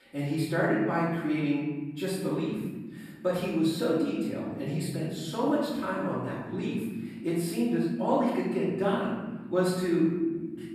and he started by creating just the leaf but he was so detailed and he spent so much time on that leaf it seemed as all he could get done was to